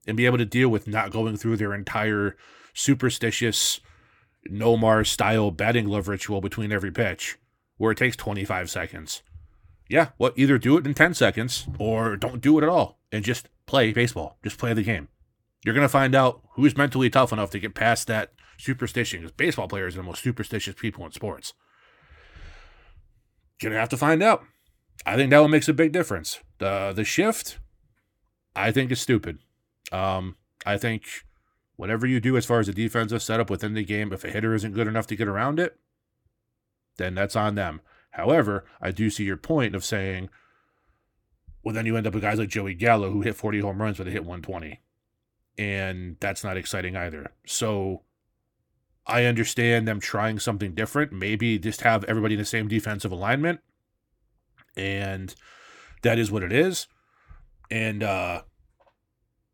and be able to deal with not going through their entire superstitious Nomar style batting love ritual between every pitch where it takes twenty-five seconds. Yeah. Well, either do it in ten seconds or don't do it at all. And just play baseball. Just play the game. You're gonna find out who's mentally tough enough to get past that superstition because baseball players are the most superstitious people in sports. You're gonna have to find out. I think that one makes a big difference. The the shift, I think is stupid. Um, I think whatever you do as far as the defensive setup within the game, if a hitter isn't good enough to get around it, then that's on them. However, I do see your point of saying, well, then you end up with guys like Joey Gallo who hit 40 home runs, but they hit 120. And that's not exciting either. So I understand them trying something different, maybe just have everybody in the same defensive alignment. And that is what it is. And, uh,